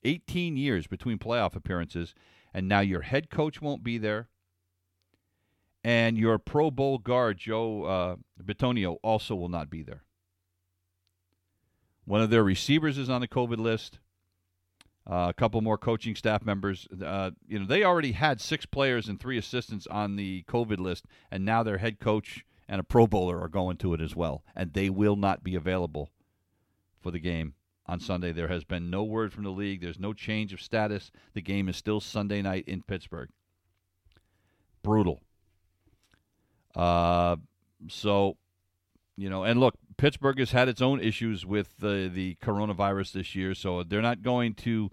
eighteen years between playoff appearances and now your head coach won't be there and your pro bowl guard, joe uh, betonio, also will not be there. one of their receivers is on the covid list. Uh, a couple more coaching staff members, uh, you know, they already had six players and three assistants on the covid list, and now their head coach and a pro bowler are going to it as well, and they will not be available for the game. on sunday, there has been no word from the league. there's no change of status. the game is still sunday night in pittsburgh. brutal. Uh so you know and look Pittsburgh has had its own issues with the uh, the coronavirus this year so they're not going to